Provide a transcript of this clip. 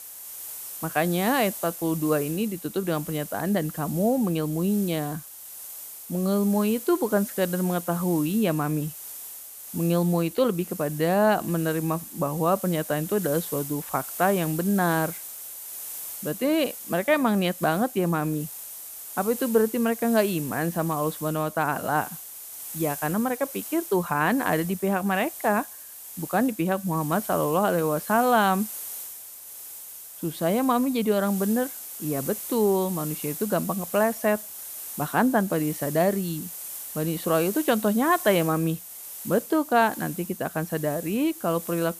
Makanya ayat 42 ini ditutup dengan pernyataan dan kamu mengilmuinya. Mengilmui itu bukan sekadar mengetahui ya Mami. Mengilmu itu lebih kepada menerima bahwa pernyataan itu adalah suatu fakta yang benar. Berarti mereka emang niat banget ya Mami. Apa itu berarti mereka nggak iman sama Allah Subhanahu Wa Taala? Ya karena mereka pikir Tuhan ada di pihak mereka, bukan di pihak Muhammad Sallallahu Alaihi Wasallam. Susah ya Mami jadi orang bener. Iya betul, manusia itu gampang kepleset bahkan tanpa disadari. Bani Israel itu contoh nyata ya Mami. Betul Kak, nanti kita akan sadari kalau